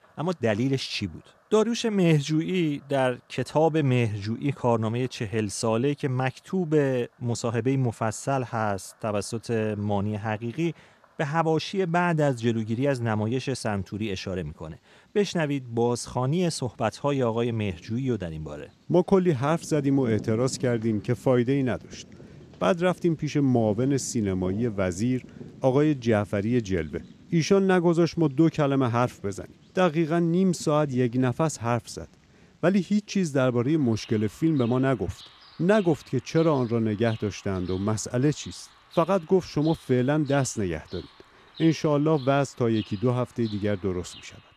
اما دلیلش چی بود؟ داریوش مهجویی در کتاب مهجویی کارنامه چهل ساله که مکتوب مصاحبه مفصل هست توسط مانی حقیقی به هواشی بعد از جلوگیری از نمایش سمتوری اشاره میکنه. بشنوید بازخانی صحبت های آقای مهجویی و در این باره. ما کلی حرف زدیم و اعتراض کردیم که فایده ای نداشت. بعد رفتیم پیش معاون سینمایی وزیر آقای جعفری جلوه ایشان نگذاشت ما دو کلمه حرف بزنیم. دقیقا نیم ساعت یک نفس حرف زد. ولی هیچ چیز درباره مشکل فیلم به ما نگفت. نگفت که چرا آن را نگه داشتند و مسئله چیست. فقط گفت شما فعلا دست نگه دارید انشاالله وضع تا یکی دو هفته دیگر درست می